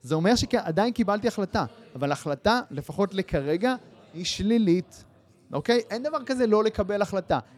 זה אומר שעדיין קיבלתי החלטה, אבל החלטה, לפחות לכרגע, היא שלילית, אוקיי? אין דבר כזה לא לקבל החלטה.